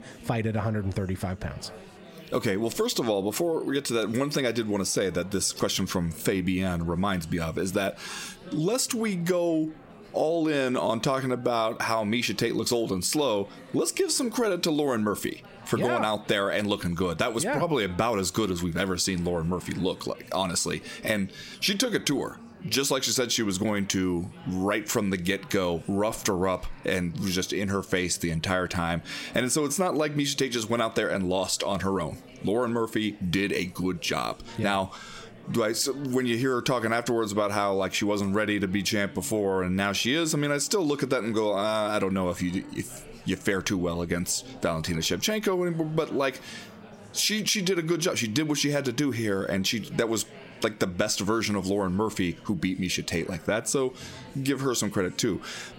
fight at 135 pounds? Okay, well, first of all, before we get to that, one thing I did want to say that this question from Fabian reminds me of is that lest we go all in on talking about how Misha Tate looks old and slow, let's give some credit to Lauren Murphy for yeah. going out there and looking good. That was yeah. probably about as good as we've ever seen Lauren Murphy look like, honestly. and she took a tour just like she said she was going to right from the get-go roughed her up and was just in her face the entire time and so it's not like misha tate just went out there and lost on her own lauren murphy did a good job yeah. now do I, so when you hear her talking afterwards about how like she wasn't ready to be champ before and now she is i mean i still look at that and go uh, i don't know if you if you fare too well against valentina shevchenko but like she she did a good job she did what she had to do here and she that was like the best version of Lauren Murphy who beat Misha Tate like that. So give her some credit too.